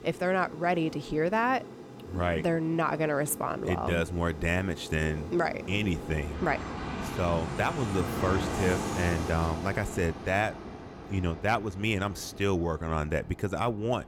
if they're not ready to hear that, right, they're not gonna respond. Well. It does more damage than right. anything. Right. So that was the first tip, and um, like I said, that you know that was me and i'm still working on that because i want